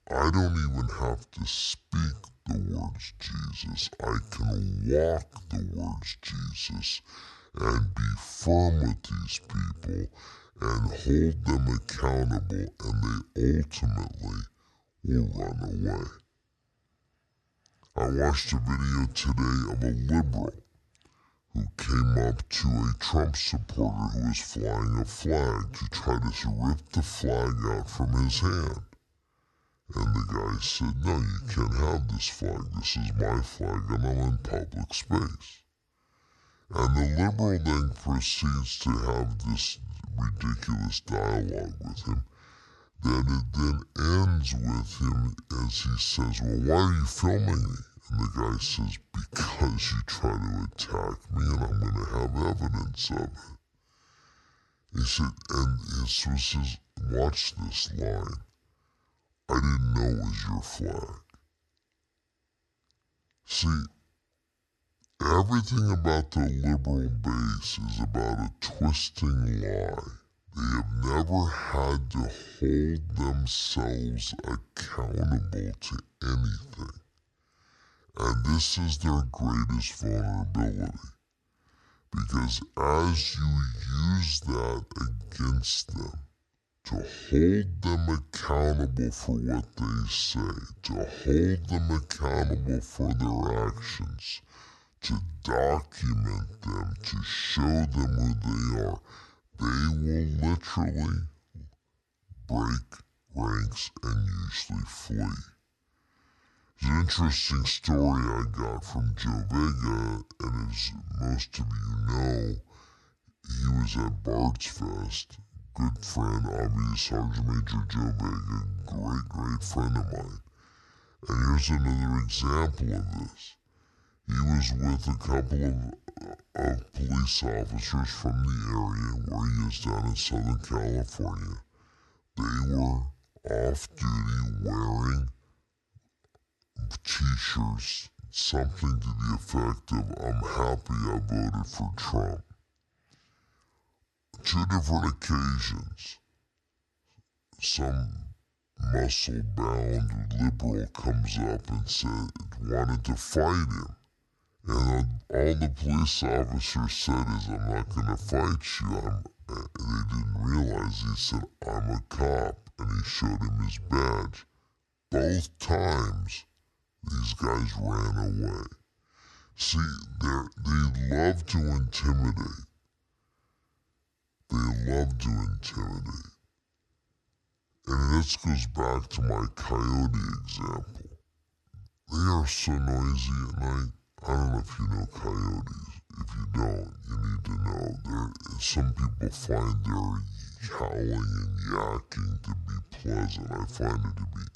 I don't even have to speak the words Jesus. I can walk the words Jesus and be firm with these people and hold them accountable, and they ultimately will run away. I watched a video today of a liberal who came up to a Trump supporter who was flying a flag to try to rip the flag out from his hand. And the guy said, No, you can't have this flag. This is my flag, and I'm in public space. And the liberal then proceeds to have this ridiculous dialogue with him that it then ends with him as he says well why are you filming me and the guy says because you try to attack me and i'm going to have evidence of it and he said and he says watch this line i didn't know it was your flag see everything about the liberal base is about a twisting lie they have never had to hold themselves accountable to anything and this is their greatest vulnerability because as you use that against them to hold them accountable for what they say to hold them accountable for their actions to document them to show them who they are they will literally break ranks and usually flee it's an interesting story i got from joe vega and as most of you know he was at bart's fest good friend obviously sergeant major joe vega great great friend of mine and here's another example of this he was with a couple of, of police officers from the area where he is down in southern california they were off duty wearing T shirts, something to the effect of, I'm happy I voted for Trump. Two different occasions, some muscle bound liberal comes up and said, wanted to fight him. And all the police officers said is, I'm not going to fight you. I'm, and they didn't realize he said, I'm a cop. And he showed him his badge. Both times, these guys ran away. See, they love to intimidate. They love to intimidate. And this goes back to my coyote example they are so noisy at night. i don't know if you know coyotes. if you don't, you need to know. There, some people find their howling and yacking to be pleasant. i find it to be